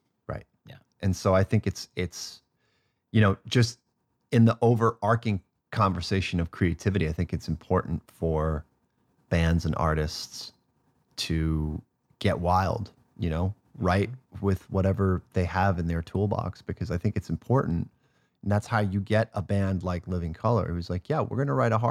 right yeah and so i think it's it's you know just in the overarching conversation of creativity i think it's important for bands and artists to get wild you know right mm-hmm. with whatever they have in their toolbox because i think it's important and that's how you get a band like living color who's like yeah we're going to write a